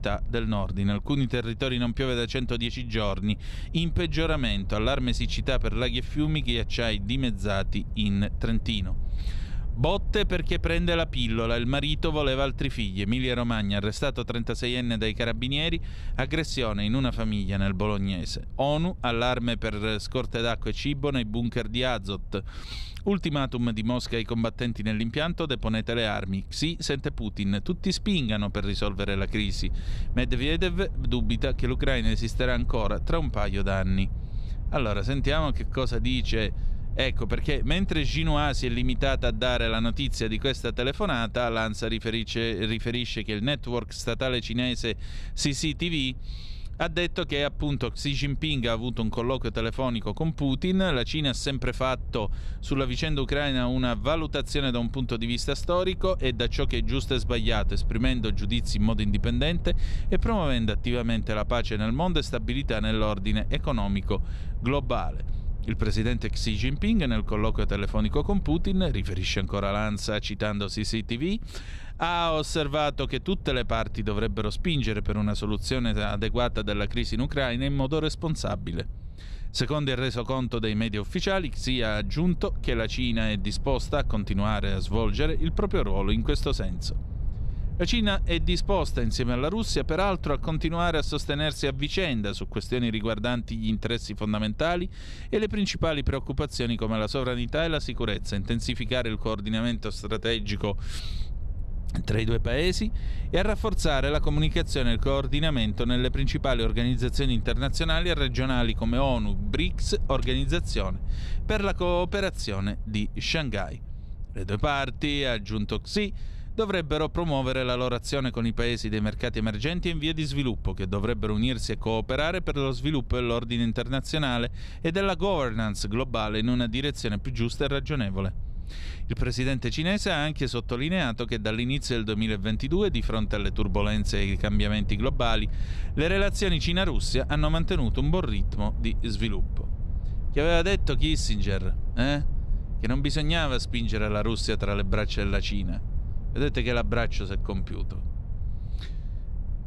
del nord. In alcuni territori non piove da 110 giorni. Impeggioramento, allarme siccità per laghi e fiumi, ghiacciai dimezzati in Trentino. Botte perché prende la pillola. Il marito voleva altri figli. Emilia Romagna arrestato a 36enne dai carabinieri, aggressione in una famiglia nel Bolognese. ONU, allarme per scorte d'acqua e cibo nei bunker di Azot. Ultimatum di mosca ai combattenti nell'impianto, deponete le armi. Sì, sente Putin. Tutti spingano per risolvere la crisi. Medvedev dubita che l'Ucraina esisterà ancora tra un paio d'anni. Allora sentiamo che cosa dice. Ecco perché mentre Xinhua si è limitata a dare la notizia di questa telefonata, Lanza riferisce, riferisce che il network statale cinese CCTV ha detto che appunto Xi Jinping ha avuto un colloquio telefonico con Putin, la Cina ha sempre fatto sulla vicenda ucraina una valutazione da un punto di vista storico e da ciò che è giusto e sbagliato, esprimendo giudizi in modo indipendente e promuovendo attivamente la pace nel mondo e stabilità nell'ordine economico globale. Il presidente Xi Jinping nel colloquio telefonico con Putin, riferisce ancora Lanza citando CCTV, ha osservato che tutte le parti dovrebbero spingere per una soluzione adeguata della crisi in Ucraina in modo responsabile. Secondo il resoconto dei media ufficiali Xi ha aggiunto che la Cina è disposta a continuare a svolgere il proprio ruolo in questo senso. La Cina è disposta, insieme alla Russia, peraltro, a continuare a sostenersi a vicenda su questioni riguardanti gli interessi fondamentali e le principali preoccupazioni come la sovranità e la sicurezza, intensificare il coordinamento strategico tra i due paesi e a rafforzare la comunicazione e il coordinamento nelle principali organizzazioni internazionali e regionali come ONU, BRICS, Organizzazione per la Cooperazione di Shanghai. Le due parti, ha aggiunto Xi, Dovrebbero promuovere la loro azione con i paesi dei mercati emergenti e in via di sviluppo, che dovrebbero unirsi e cooperare per lo sviluppo dell'ordine internazionale e della governance globale in una direzione più giusta e ragionevole. Il presidente cinese ha anche sottolineato che dall'inizio del 2022, di fronte alle turbulenze e ai cambiamenti globali, le relazioni Cina-Russia hanno mantenuto un buon ritmo di sviluppo. Chi aveva detto Kissinger? eh? Che non bisognava spingere la Russia tra le braccia della Cina. Vedete che l'abbraccio si è compiuto.